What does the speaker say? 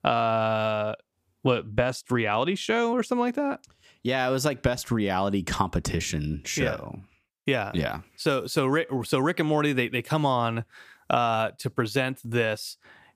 Uh, what best reality show or something like that? Yeah, it was like best reality competition show. Yeah, yeah. yeah. So so Rick, so Rick and Morty they they come on uh to present this